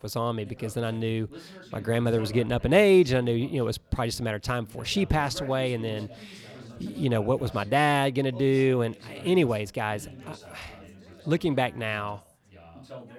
was on me because then I knew my grandmother was getting up in age, and I knew you know it was probably just a matter of time before she passed away, and then you know what was my dad going to do? And anyways, guys, I, looking back now,